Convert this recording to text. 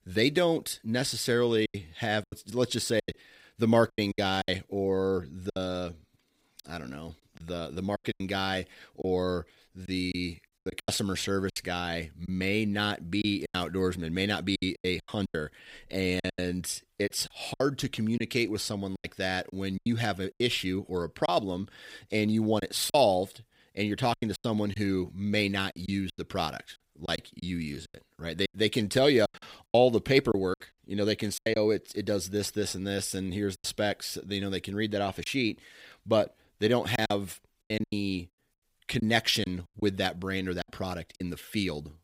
they don't necessarily have let's, let's just say the marketing guy or the i don't know the, the marketing guy or the the customer service guy may not be an outdoorsman may not be a hunter and it's hard to communicate with someone like that when you have an issue or a problem and you want it solved and you're talking to someone who may not use the product like you use it Right. They, they can tell you all the paperwork, you know, they can say, oh, it, it does this, this and this. And here's the specs. You know, they can read that off a sheet, but they don't have any connection with that brand or that product in the field